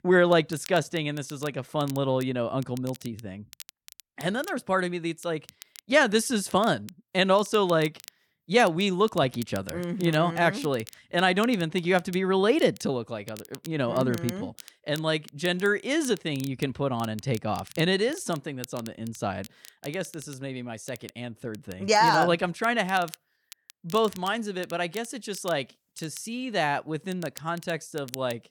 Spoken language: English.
we're we're like disgusting and this is like a fun little you know uncle milty thing and then there's part of me that's like yeah this is fun and also like yeah, we look like each other, mm-hmm. you know. Actually, and I don't even think you have to be related to look like other, you know, mm-hmm. other people. And like, gender is a thing you can put on and take off, and it is something that's on the inside. I guess this is maybe my second and third thing. Yeah, you know, like I'm trying to have both minds of it, but I guess it's just like to see that within the context of like